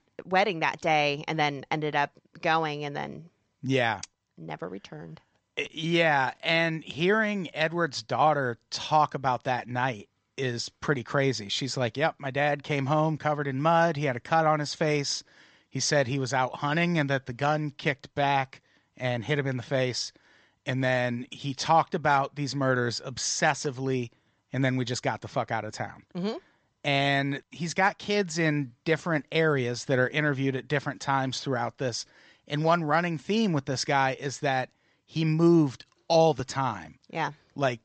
wedding that day, and then ended up going, and then yeah, never returned. Yeah. And hearing Edward's daughter talk about that night is pretty crazy. She's like, yep, my dad came home covered in mud. He had a cut on his face. He said he was out hunting and that the gun kicked back and hit him in the face. And then he talked about these murders obsessively. And then we just got the fuck out of town. Mm-hmm. And he's got kids in different areas that are interviewed at different times throughout this. And one running theme with this guy is that he moved all the time. Yeah. Like